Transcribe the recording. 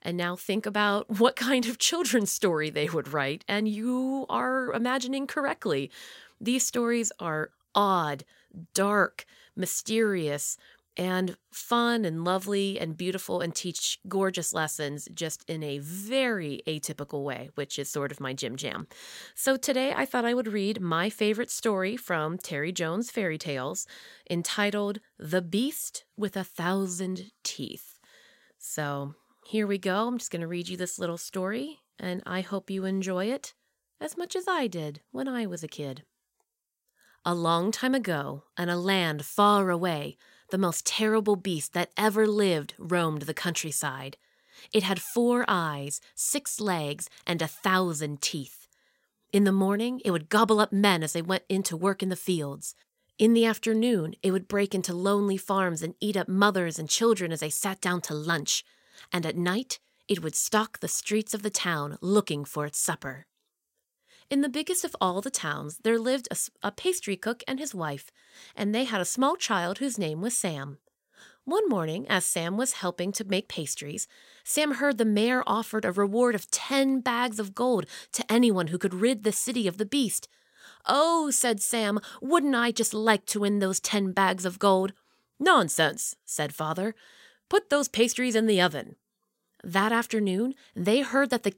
and now think about what kind of children's story they would write. And you are imagining correctly. These stories are odd, dark, mysterious. And fun and lovely and beautiful, and teach gorgeous lessons just in a very atypical way, which is sort of my Jim Jam. So, today I thought I would read my favorite story from Terry Jones' fairy tales entitled The Beast with a Thousand Teeth. So, here we go. I'm just going to read you this little story, and I hope you enjoy it as much as I did when I was a kid. A long time ago, in a land far away, the most terrible beast that ever lived roamed the countryside. It had four eyes, six legs, and a thousand teeth. In the morning, it would gobble up men as they went in to work in the fields. In the afternoon, it would break into lonely farms and eat up mothers and children as they sat down to lunch. And at night, it would stalk the streets of the town looking for its supper. In the biggest of all the towns there lived a, a pastry cook and his wife and they had a small child whose name was Sam one morning as sam was helping to make pastries sam heard the mayor offered a reward of 10 bags of gold to anyone who could rid the city of the beast oh said sam wouldn't i just like to win those 10 bags of gold nonsense said father put those pastries in the oven that afternoon, they heard that the